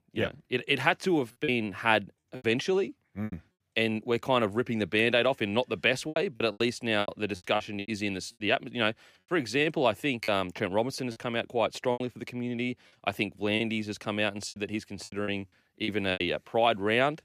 yeah know, it, it had to have been had eventually mm. And we're kind of ripping the Band-Aid off in not the best way, but at least now the discussion is in the, the you know. For example, I think um, Trent Robinson has come out quite strongly for the community. I think Landy's has come out and said that he's considering even a, a pride round.